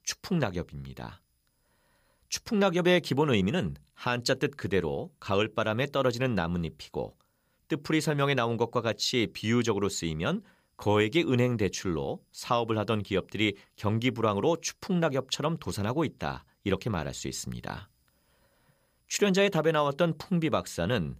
추풍낙엽입니다. 추풍낙엽의 기본 의미는 한자뜻 그대로 가을바람에 떨어지는 나뭇잎이고 뜻풀이 설명에 나온 것과 같이 비유적으로 쓰이면 거액의 은행 대출로 사업을 하던 기업들이 경기 불황으로 추풍낙엽처럼 도산하고 있다. 이렇게 말할 수 있습니다. 출연자의 답에 나왔던 풍비박사는